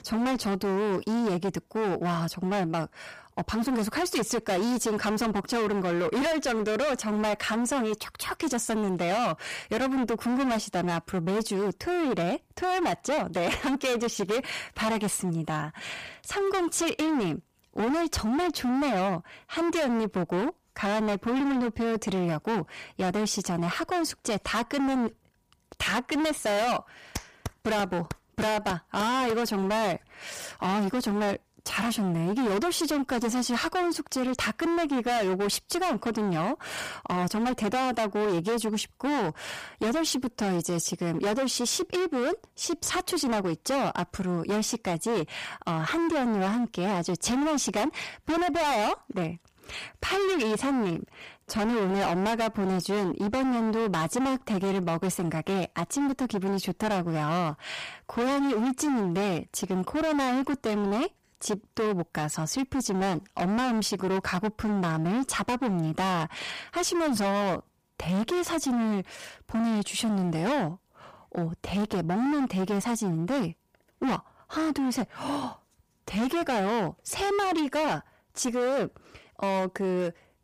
정말 저도 이 얘기 듣고, 와, 정말 막. 어, 방송 계속 할수 있을까? 이 지금 감성 벅차오른 걸로. 이럴 정도로 정말 감성이 촉촉해졌었는데요. 여러분도 궁금하시다면 앞으로 매주 토요일에, 토요일 맞죠? 네, 함께 해주시길 바라겠습니다. 3071님, 오늘 정말 좋네요. 한디 언니 보고 강한 내 볼륨을 높여 들으려고 8시 전에 학원 숙제 다 끝낸, 다 끝냈어요. 브라보, 브라바. 아, 이거 정말, 아, 이거 정말. 잘하셨네. 이게 8시 전까지 사실 학원 숙제를 다 끝내기가 요거 쉽지가 않거든요. 어, 정말 대단하다고 얘기해 주고 싶고, 8시부터 이제 지금 8시 11분 14초 지나고 있죠? 앞으로 10시까지, 어, 한디 언니와 함께 아주 재미난 시간 보내보아요. 네. 8624님. 저는 오늘 엄마가 보내준 이번 연도 마지막 대게를 먹을 생각에 아침부터 기분이 좋더라고요. 고양이 울진인데 지금 코로나19 때문에 집도 못 가서 슬프지만 엄마 음식으로 가고픈 마음을 잡아 봅니다. 하시면서 대게 사진을 보내주셨는데요. 어 대게 먹는 대게 사진인데 우와 하나 둘셋 대게가요 세 마리가 지금